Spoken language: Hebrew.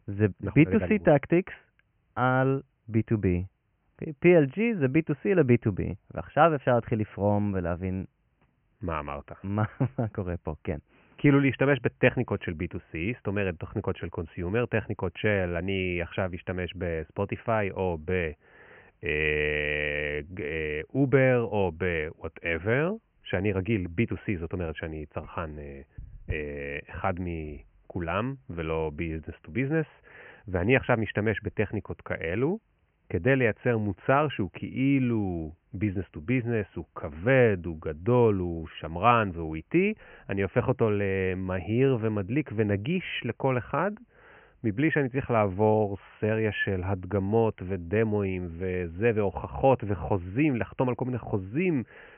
זה B2C טקטיקס על B2B. Okay? PLG זה B2C ל-B2B. ועכשיו אפשר להתחיל לפרום ולהבין... מה אמרת. מה, מה קורה פה, כן. כאילו להשתמש בטכניקות של B2C, זאת אומרת, טכניקות של קונסיומר, טכניקות של אני עכשיו אשתמש בספוטיפיי או באובר בא, אה, אה, אה, או ב-whatever, בא שאני רגיל, B2C זאת אומרת שאני צרכן... אה, אחד מכולם ולא ביזנס טו ביזנס ואני עכשיו משתמש בטכניקות כאלו כדי לייצר מוצר שהוא כאילו ביזנס טו ביזנס, הוא כבד, הוא גדול, הוא שמרן והוא איטי, אני הופך אותו למהיר ומדליק ונגיש לכל אחד. מבלי שאני צריך לעבור סריה של הדגמות ודמוים וזה, והוכחות וחוזים, לחתום על כל מיני חוזים,